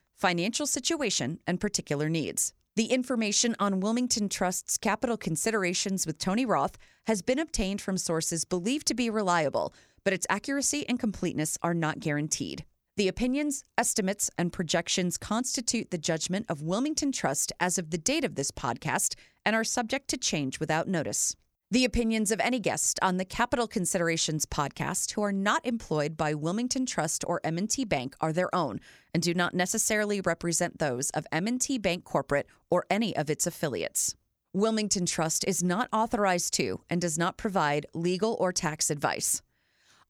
financial situation and particular needs the information on wilmington trusts capital considerations with tony roth has been obtained from sources believed to be reliable but its accuracy and completeness are not guaranteed the opinions estimates and projections constitute the judgment of wilmington trust as of the date of this podcast and are subject to change without notice the opinions of any guest on the capital considerations podcast who are not employed by wilmington trust or m&t bank are their own and do not necessarily represent those of m&t bank corporate or any of its affiliates wilmington trust is not authorized to and does not provide legal or tax advice